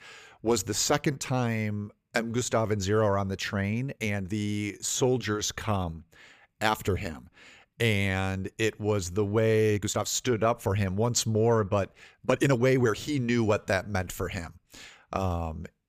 was the second time M. Gustav and Zero are on the train, and the soldiers come after him, and it was the way Gustav stood up for him once more, but but in a way where he knew what that meant for him. Um,